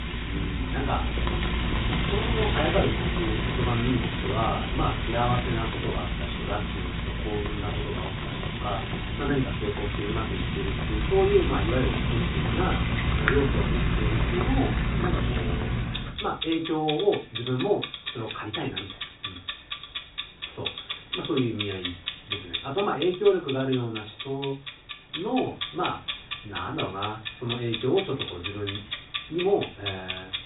うん,なんかそもそもあやかるっていう言葉の意味としてはまあ幸せなことがあった人ラッキーな人幸運なことが起きた人とか、まあ、何か成功してるうまくいっているっていうそういう、まあ、いわゆるポジティブな要素を持っている人のなんかこうまあ影響を自分もそれを借りたいなみたいな、うん、そう、まあ、そういう意味合いですね。あとはまあ影響力があるような人のまあなんだろうなその影響をちょっとこう自分にも